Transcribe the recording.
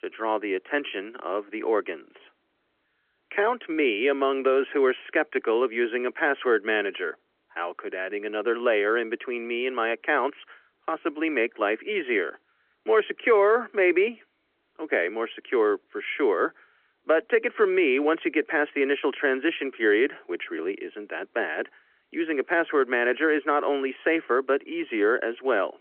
to draw the attention of the organs. Count me among those who are skeptical of using a password manager. How could adding another layer in between me and my accounts possibly make life easier? More secure, maybe. Okay, more secure for sure. But take it from me once you get past the initial transition period, which really isn't that bad, using a password manager is not only safer, but easier as well.